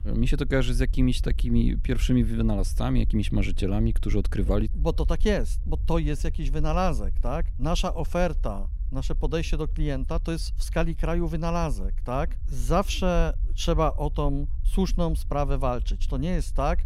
Mi się to kojarzy z jakimiś takimi pierwszymi wynalazcami, jakimiś marzycielami, którzy odkrywali. Bo to tak jest, bo to jest jakiś wynalazek, tak? Nasza oferta. Nasze podejście do klienta to jest w skali kraju wynalazek, tak? Zawsze trzeba o tą słuszną sprawę walczyć. To nie jest tak,